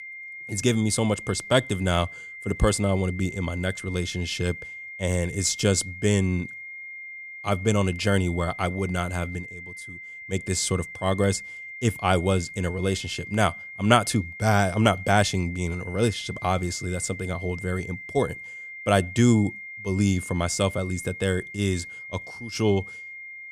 it's giving me so much perspective now for the person I want to be in my next relationship. And it's just been I've been on a journey where I would not have been able to make this sort of progress if I was in a relationship. Now, I'm not too bad. I'm not bashing being in a relationship. Obviously, that's something I hold very important. But I do believe, for myself at least, that there is a crucial